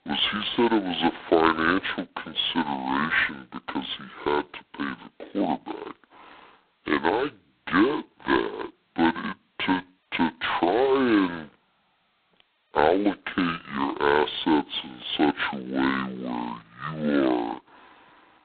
was he said it was a financial consideration because he had to pay the quarterback. And I get that, but it, to to try and allocate your assets in such a way where you are